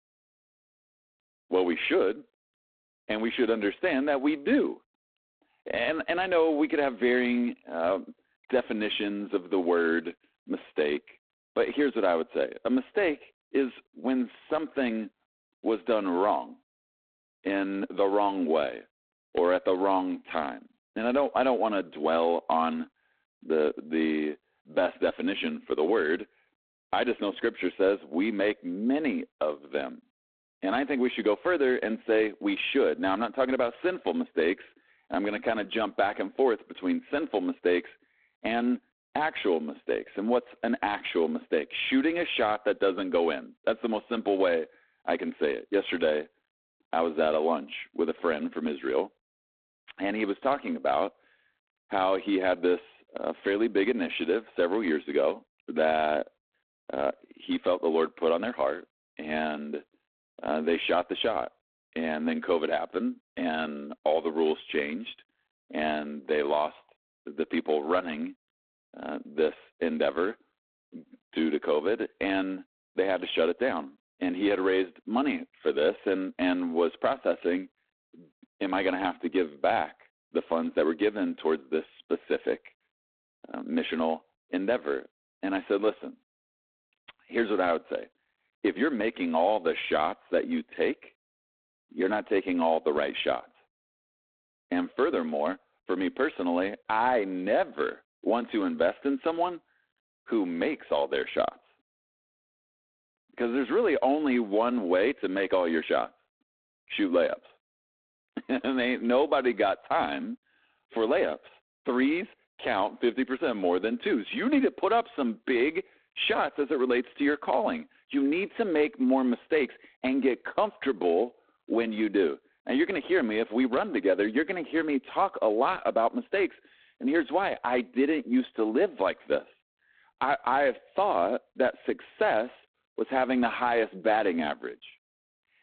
well we should and we should understand that we do and and i know we could have varying uh, definitions of the word mistake but here's what i would say a mistake is when something was done wrong in the wrong way or at the wrong time and i don't i don't want to dwell on the the best definition for the word I just know scripture says we make many of them. And I think we should go further and say we should. Now, I'm not talking about sinful mistakes. And I'm going to kind of jump back and forth between sinful mistakes and actual mistakes. And what's an actual mistake? Shooting a shot that doesn't go in. That's the most simple way I can say it. Yesterday, I was at a lunch with a friend from Israel. And he was talking about how he had this uh, fairly big initiative several years ago that. Uh, he felt the Lord put on their heart, and uh, they shot the shot. And then COVID happened, and all the rules changed, and they lost the people running uh, this endeavor due to COVID, and they had to shut it down. And he had raised money for this, and and was processing. Am I going to have to give back the funds that were given towards this specific uh, missional endeavor? And I said, listen. Here's what I would say. If you're making all the shots that you take, you're not taking all the right shots. And furthermore, for me personally, I never want to invest in someone who makes all their shots. Because there's really only one way to make all your shots shoot layups. and ain't nobody got time for layups. Threes count 50% more than twos. You need to put up some big, Shots as it relates to your calling. You need to make more mistakes and get comfortable when you do. Now, you're going to hear me if we run together, you're going to hear me talk a lot about mistakes. And here's why I didn't used to live like this. I, I thought that success was having the highest batting average.